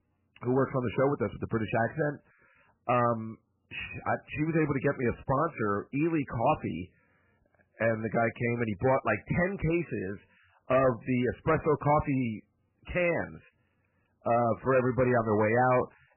who works on the show with us with the British accent. Um. She, I, she was able to get me a sponsor, Ely Coffee, and the guy came and he bought like 10 cases of the espresso coffee cans uh, for everybody on their way out